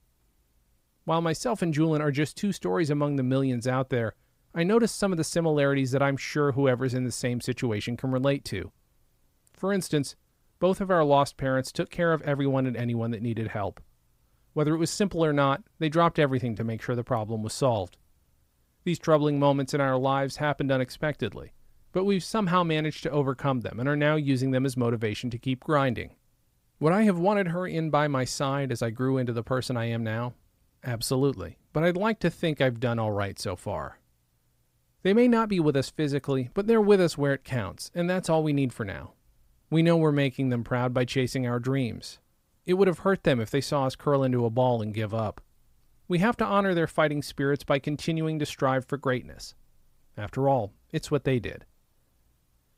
While myself and Julian are just two stories among the millions out there, I notice some of the similarities that I'm sure whoever's in the same situation can relate to. For instance, both of our lost parents took care of everyone and anyone that needed help. Whether it was simple or not, they dropped everything to make sure the problem was solved. These troubling moments in our lives happened unexpectedly, but we've somehow managed to overcome them and are now using them as motivation to keep grinding. Would I have wanted her in by my side as I grew into the person I am now? Absolutely, but I'd like to think I've done all right so far. They may not be with us physically, but they're with us where it counts, and that's all we need for now. We know we're making them proud by chasing our dreams. It would have hurt them if they saw us curl into a ball and give up. We have to honor their fighting spirits by continuing to strive for greatness. After all, it's what they did.